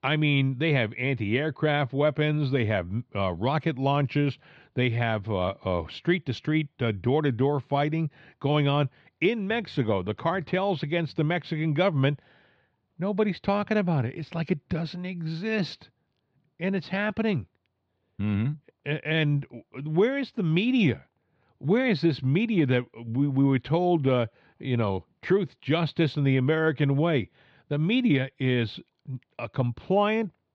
I mean, they have anti aircraft weapons, they have uh, rocket launches, they have uh, uh, street to street, uh, door to door fighting going on in Mexico. The cartels against the Mexican government, nobody's talking about it. It's like it doesn't exist, and it's happening. Mm-hmm. And, and where is the media? Where is this media that we, we were told, uh, you know? truth justice and the american way the media is a compliant